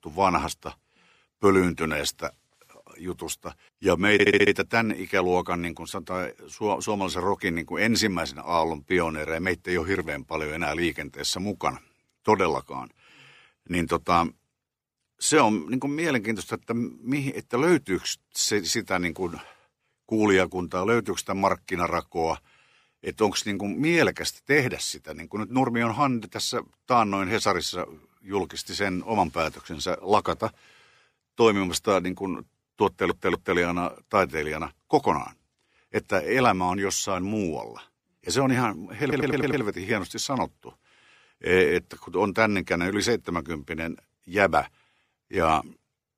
vanhasta pölyyntyneestä jutusta. Ja meitä tämän ikäluokan, niin kun, suomalaisen rockin niin kun ensimmäisen aallon pioneereja, meitä ei ole hirveän paljon enää liikenteessä mukana, todellakaan, niin tota se on niin mielenkiintoista, että, mihin, että löytyykö se, sitä niin kuin kuulijakuntaa, löytyykö sitä markkinarakoa, että onko niin mielekästä tehdä sitä. Niin Nurmi on tässä taannoin Hesarissa julkisti sen oman päätöksensä lakata toimimasta niin kuin tuottelijana, taiteilijana kokonaan, että elämä on jossain muualla. Ja se on ihan helvetin hienosti sanottu, että kun on tännekään yli 70 jävä ja